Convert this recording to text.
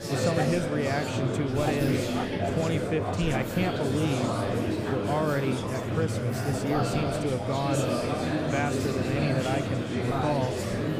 with some of his reaction to what is 2015. I can't believe we're already at Christmas. This year seems to have gone faster than any that I can recall